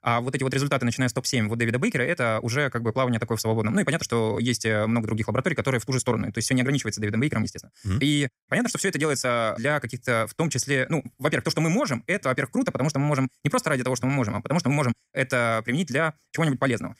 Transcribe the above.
А вот эти вот результаты, начиная с топ-7, вот Дэвида Бейкера, это уже как бы плавание такое в свободном. Ну и понятно, что есть много других лабораторий, которые в ту же сторону. То есть все не ограничивается Дэвидом Бейкером, естественно. Угу. И понятно, что все это делается для каких-то, в том числе, ну, во-первых, то, что мы можем, это, во-первых, круто, потому что мы можем, не просто ради того, что мы можем, а потому что мы можем это применить для... Чего-нибудь полезного.